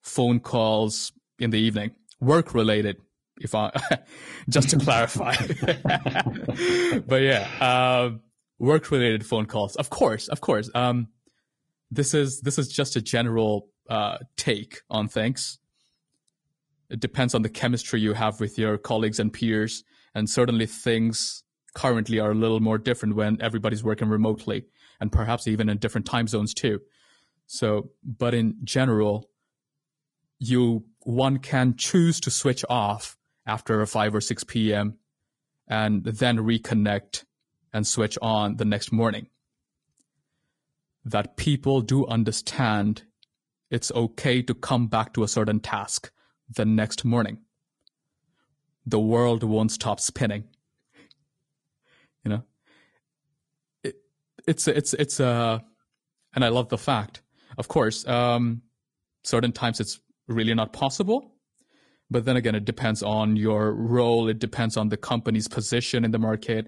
phone calls in the evening work related if I just to clarify but yeah um uh, work related phone calls of course of course um this is, this is just a general uh, take on things. It depends on the chemistry you have with your colleagues and peers. And certainly, things currently are a little more different when everybody's working remotely and perhaps even in different time zones, too. So, but in general, you, one can choose to switch off after a 5 or 6 p.m. and then reconnect and switch on the next morning. That people do understand, it's okay to come back to a certain task the next morning. The world won't stop spinning, you know. It, it's it's it's a, uh, and I love the fact. Of course, um, certain times it's really not possible, but then again, it depends on your role. It depends on the company's position in the market.